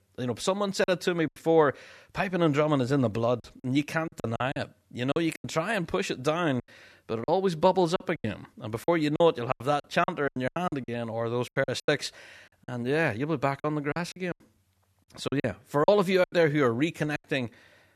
You know, someone said it to me before: piping and drumming is in the blood, and you can't deny it. You know, you can try and push it down, but it always bubbles up again. And before you know it, you'll have that chanter in your hand again or those pair of sticks. And yeah, you'll be back on the grass again. So, yeah, for all of you out there who are reconnecting,